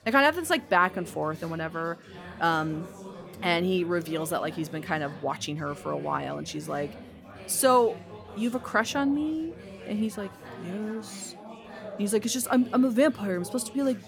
they kind of have this like back and forth and whatever um and he reveals that like he's been kind of watching her for a while and she's like so you've a crush on me and he's like yes He's like, it's just I'm, I'm a vampire. I'm supposed to be like